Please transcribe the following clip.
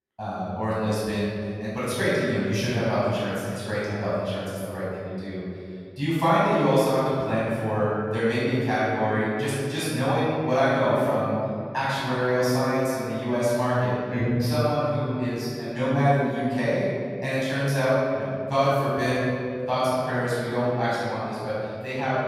uh, or in Lisbon and but it's great to, you know you should have health insurance it's great to have health insurance it's the right thing to do do you find that you also have to plan for there may be a category just just knowing what i know from actuarial science in the US market mm-hmm. someone who is a nomad in the UK and it turns out you know god forbid thoughts and prayers we don't actually want this but they have